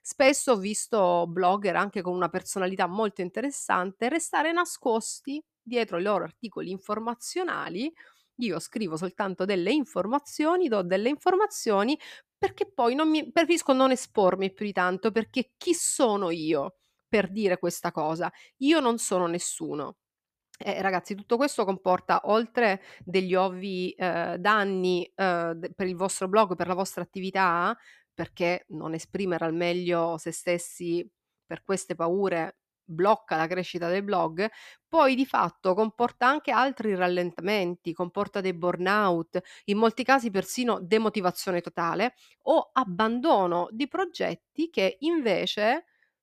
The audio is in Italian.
spesso ho visto blogger anche con una personalità molto interessante restare nascosti dietro i loro articoli informazionali. Io scrivo soltanto delle informazioni, do delle informazioni perché poi preferisco non espormi più di tanto perché chi sono io per dire questa cosa? Io non sono nessuno. Eh, ragazzi, tutto questo comporta oltre degli ovvi eh, danni eh, per il vostro blog, per la vostra attività, perché non esprimere al meglio se stessi per queste paure blocca la crescita del blog, poi di fatto comporta anche altri rallentamenti, comporta dei burnout, in molti casi persino demotivazione totale o abbandono di progetti che invece